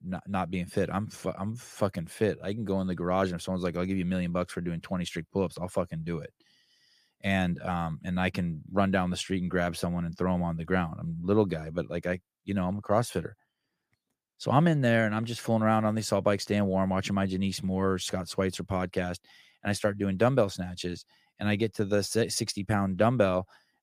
not, not being fit, I'm fu- I'm fucking fit. I can go in the garage, and if someone's like, I'll give you a million bucks for doing 20 strict pull-ups, I'll fucking do it. And um, and I can run down the street and grab someone and throw them on the ground. I'm a little guy, but like I you know I'm a CrossFitter. So I'm in there and I'm just fooling around on the salt bike, staying warm, watching my Janice Moore Scott Switzer podcast, and I start doing dumbbell snatches, and I get to the 60 pound dumbbell.